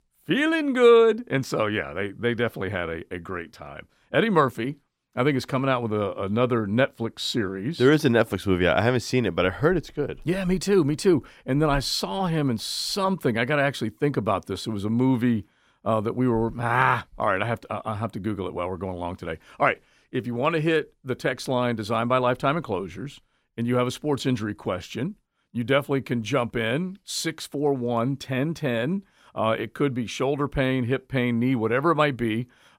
Feeling good. And so, yeah, they, they definitely had a, a great time. Eddie Murphy, I think, is coming out with a, another Netflix series. There is a Netflix movie. I haven't seen it, but I heard it's good. Yeah, me too. Me too. And then I saw him in something. I got to actually think about this. It was a movie uh, that we were, ah, all right, I have to I'll have to Google it while we're going along today. All right, if you want to hit the text line Designed by Lifetime Enclosures and you have a sports injury question, you definitely can jump in 641 1010 uh, it could be shoulder pain, hip pain, knee, whatever it might be.